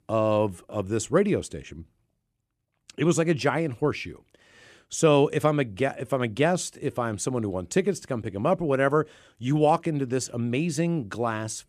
of of this radio station, it was like a giant horseshoe. So if I'm a if I'm a guest, if I'm someone who won tickets to come pick them up or whatever, you walk into this amazing glass